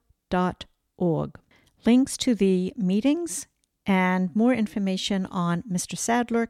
Links to the meetings and more information on Mr. Sadler